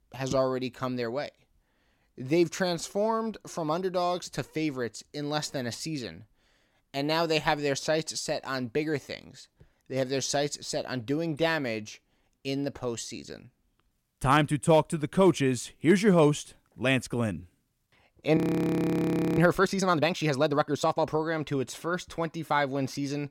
has already come their way. They've transformed from underdogs to favorites in less than a season. And now they have their sights set on bigger things. They have their sights set on doing damage in the postseason. Time to talk to the coaches. Here's your host, Lance Glenn. In her first season on the Bank, she has led the Rutgers softball program to its first 25 win season